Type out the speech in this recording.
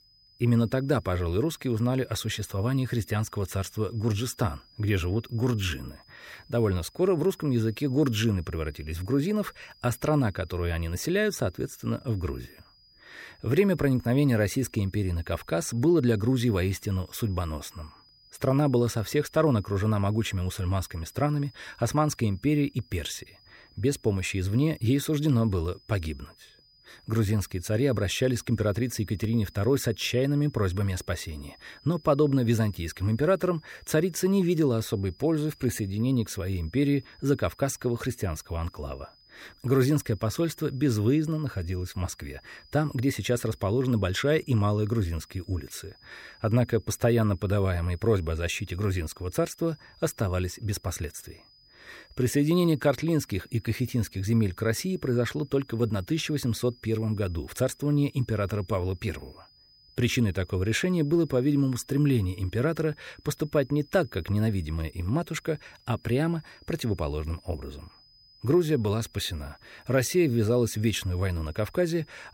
Именно тогда, пожалуй, русские узнали о существовании христианского царства Гурджистан, где живут гурджины. Довольно скоро в русском языке гурджины превратились в грузинов, а страна, которую они населяют, соответственно, в Грузию. Время проникновения Российской империи на Кавказ было для Грузии воистину судьбоносным. Страна была со всех сторон окружена могучими мусульманскими странами, Османской империей и Персией. Без помощи извне ей суждено было погибнуть. Грузинские цари обращались к императрице Екатерине II с отчаянными просьбами о спасении. Но, подобно византийским императорам, царица не видела особой пользы в присоединении к своей империи закавказского христианского анклава. Грузинское посольство безвыездно находилось в Москве, там, где сейчас расположены Большая и Малая Грузинские улицы. Однако постоянно подаваемые просьбы о защите грузинского царства оставались без последствий. Присоединение картлинских и кахетинских земель к России произошло только в 1801 году в царствовании императора Павла I. Причиной такого решения было, по-видимому, стремление императора поступать не так, как ненавидимая им матушка, а прямо противоположным образом. Грузия была спасена, Россия ввязалась в вечную войну на Кавказе,